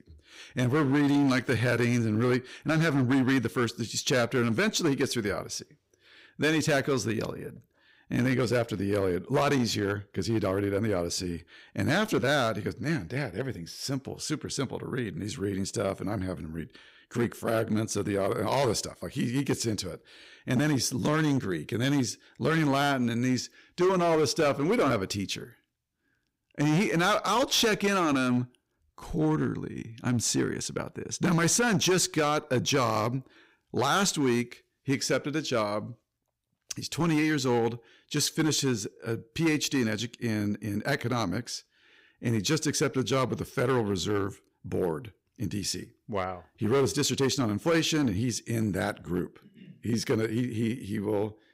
And we're reading like the headings and really, and I'm having to reread the first this chapter and eventually he gets through the Odyssey. Then he tackles the Iliad. And then he goes after the Iliad, a lot easier because he had already done the Odyssey. And after that, he goes, Man, Dad, everything's simple, super simple to read. And he's reading stuff, and I'm having to read Greek fragments of the Odyssey, all this stuff. Like he, he gets into it. And then he's learning Greek, and then he's learning Latin, and he's doing all this stuff, and we don't have a teacher. And, he, and I'll, I'll check in on him quarterly. I'm serious about this. Now, my son just got a job last week. He accepted a job. He's 28 years old, just finished his uh, PhD in, edu- in, in economics, and he just accepted a job with the Federal Reserve Board in DC. Wow. He wrote his dissertation on inflation, and he's in that group. He's going to, he, he, he will,